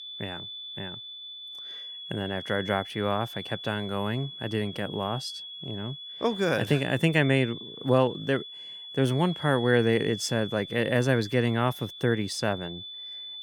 Yeah. Yeah. And then after I dropped you off, I kept on going. I didn't get lost, you know. Oh good. I think I think I made well there, there was one part where they it said like as I was getting off of 37